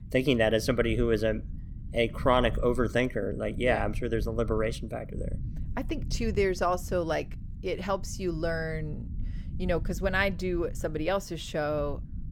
thinking that as somebody who is a, a chronic overthinker like yeah, yeah i'm sure there's a liberation factor there i think too there's also like it helps you learn you know because when i do somebody else's show